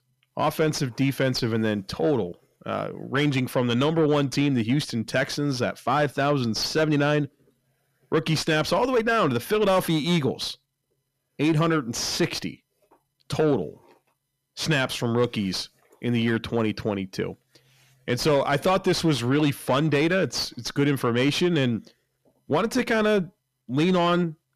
offensive, defensive, and then total, uh, ranging from the number one team, the Houston Texans, at five thousand seventy nine rookie snaps, all the way down to the Philadelphia Eagles, eight hundred and sixty total snaps from rookies in the year twenty twenty two, and so I thought this was really fun data. It's it's good information, and wanted to kind of lean on